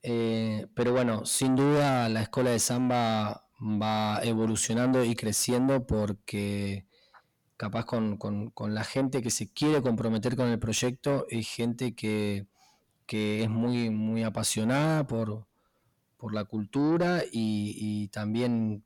Eh, pero bueno, sin duda la Escuela de Samba va evolucionando y creciendo porque capaz con, con, con la gente que se quiere comprometer con el proyecto y gente que, que es muy, muy apasionada por por la cultura y, y también